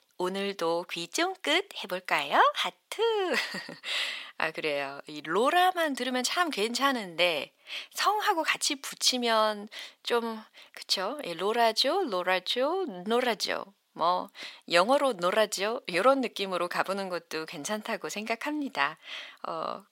오늘도 귀좀끝 해볼까요? 하트. 아, 그래요. 이 로라만 들으면 참 괜찮은데 성하고 같이 붙이면 좀 그렇죠? 노라죠, 노라죠, 노라죠. 뭐 영어로 노라죠. 이런 느낌으로 가보는 것도 괜찮다고 생각합니다. 어,